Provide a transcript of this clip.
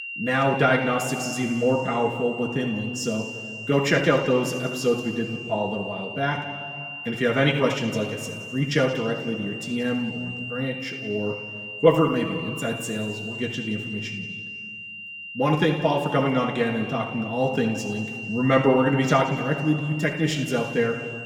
now diagnostics is even more powerful within Link. So go check out those episodes we did with Paul a little while back. And if you have any questions, like I said, reach out directly to your TM or the branch or whoever it may be, inside sales, we'll get you the information you need. Want to thank Paul for coming on again and talking all things Link. Remember, we're going to be talking directly to you technicians out there.